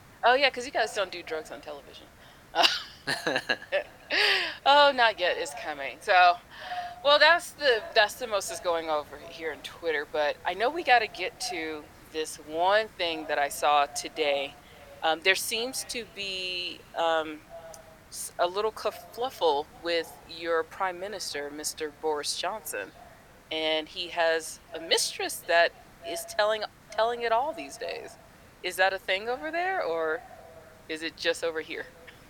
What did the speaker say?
oh yeah because you guys don't do drugs on television oh not yet it's coming so well that's the that's the most is going over here in twitter but i know we got to get to this one thing that i saw today um there seems to be um a little fluffle with your prime minister, Mister Boris Johnson, and he has a mistress that is telling telling it all these days. Is that a thing over there, or is it just over here?